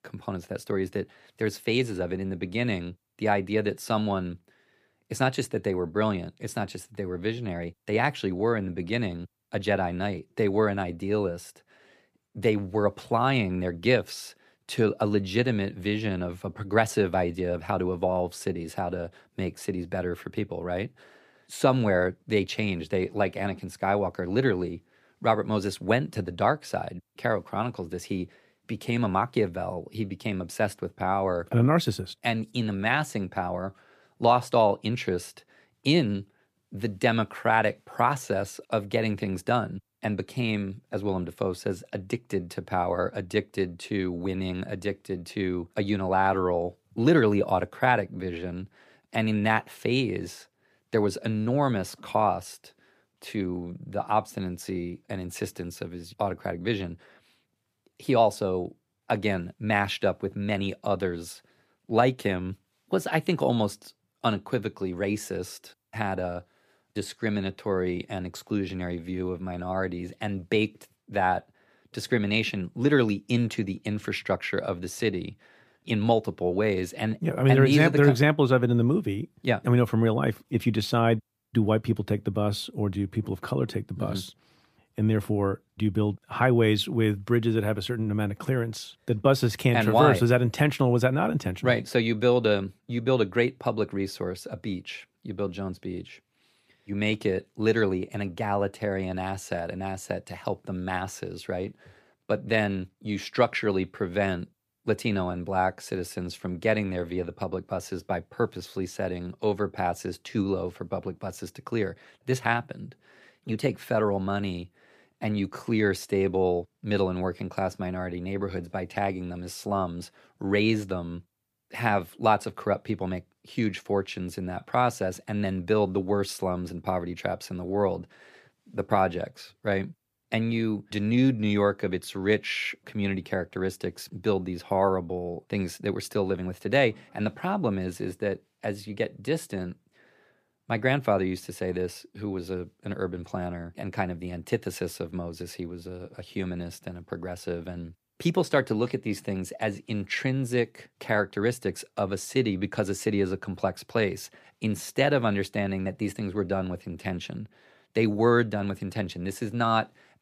components of that story is that there's phases of it. In the beginning, the idea that someone it's not just that they were brilliant, it's not just that they were visionary. They actually were in the beginning a Jedi knight. They were an idealist. They were applying their gifts to a legitimate vision of a progressive idea of how to evolve cities how to make cities better for people right somewhere they changed they like anakin skywalker literally robert moses went to the dark side carol chronicles this he became a Machiavelli. he became obsessed with power and a narcissist and in amassing power lost all interest in the democratic process of getting things done and became, as Willem Dafoe says, addicted to power, addicted to winning, addicted to a unilateral, literally autocratic vision. And in that phase, there was enormous cost to the obstinacy and insistence of his autocratic vision. He also, again, mashed up with many others like him, was, I think, almost unequivocally racist, had a Discriminatory and exclusionary view of minorities, and baked that discrimination literally into the infrastructure of the city in multiple ways. And yeah, I mean, and there are, exa- are, the there are com- examples of it in the movie. Yeah, and we know from real life: if you decide, do white people take the bus, or do people of color take the bus? Mm-hmm. And therefore, do you build highways with bridges that have a certain amount of clearance that buses can't and traverse? Why. Was that intentional? Or was that not intentional? Right. So you build a you build a great public resource, a beach. You build Jones Beach. You make it literally an egalitarian asset, an asset to help the masses, right? But then you structurally prevent Latino and Black citizens from getting there via the public buses by purposefully setting overpasses too low for public buses to clear. This happened. You take federal money and you clear stable middle and working class minority neighborhoods by tagging them as slums, raise them. Have lots of corrupt people make huge fortunes in that process, and then build the worst slums and poverty traps in the world, the projects, right? And you denude New York of its rich community characteristics, build these horrible things that we're still living with today. And the problem is, is that as you get distant, my grandfather used to say this, who was a an urban planner and kind of the antithesis of Moses. He was a, a humanist and a progressive, and people start to look at these things as intrinsic characteristics of a city because a city is a complex place instead of understanding that these things were done with intention they were done with intention this is not